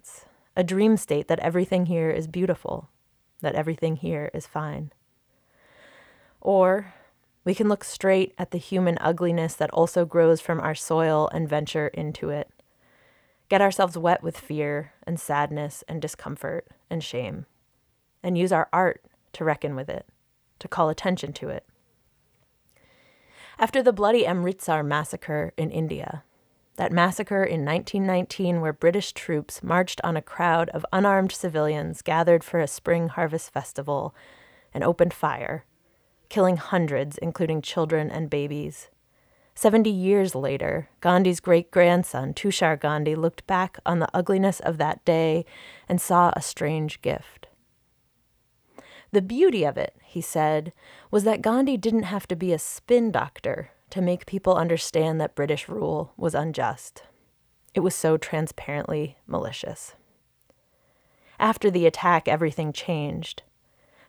a dream state that everything here is beautiful, that everything here is fine. Or we can look straight at the human ugliness that also grows from our soil and venture into it, get ourselves wet with fear and sadness and discomfort and shame. And use our art to reckon with it, to call attention to it. After the bloody Amritsar massacre in India, that massacre in 1919, where British troops marched on a crowd of unarmed civilians gathered for a spring harvest festival and opened fire, killing hundreds, including children and babies, 70 years later, Gandhi's great grandson, Tushar Gandhi, looked back on the ugliness of that day and saw a strange gift. The beauty of it, he said, was that Gandhi didn't have to be a spin doctor to make people understand that British rule was unjust. It was so transparently malicious. After the attack, everything changed.